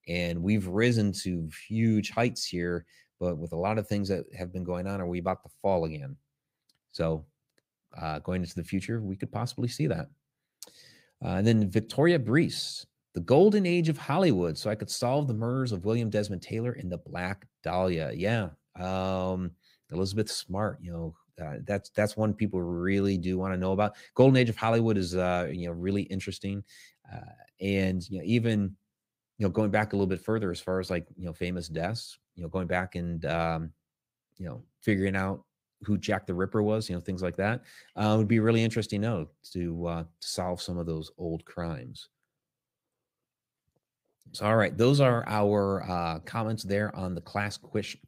and we've risen to huge heights here but with a lot of things that have been going on are we about to fall again so uh, going into the future, we could possibly see that, uh, and then Victoria Brees, the golden age of Hollywood, so I could solve the murders of William Desmond Taylor in the Black Dahlia, yeah, um, Elizabeth Smart, you know, uh, that's, that's one people really do want to know about, golden age of Hollywood is, uh, you know, really interesting, uh, and, you know, even, you know, going back a little bit further, as far as, like, you know, famous deaths, you know, going back and, um, you know, figuring out, who Jack the Ripper was, you know, things like that uh, It would be really interesting, though, know, to, uh, to solve some of those old crimes. So, all right, those are our uh, comments there on the class qu-